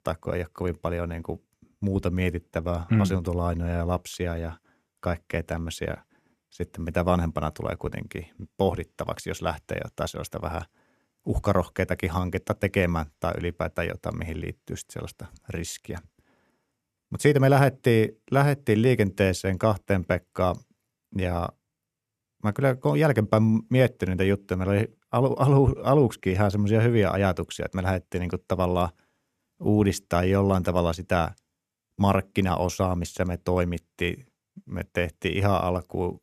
kun ei ole kovin paljon niinku muuta mietittävää, mm. asuntolainoja ja lapsia ja kaikkea tämmöisiä. Sitten mitä vanhempana tulee kuitenkin pohdittavaksi, jos lähtee jotain sellaista vähän uhkarohkeitakin hanketta tekemään tai ylipäätään jotain, mihin liittyy sitten sellaista riskiä. Mutta siitä me lähdettiin, liikenteeseen kahteen Pekkaan ja mä kyllä olen jälkeenpäin miettinyt niitä juttuja. Meillä oli Alu, alu, Aluksi ihan semmoisia hyviä ajatuksia, että me lähdettiin niin kuin tavallaan uudistamaan jollain tavalla sitä markkinaosaa, missä me toimittiin. Me tehtiin ihan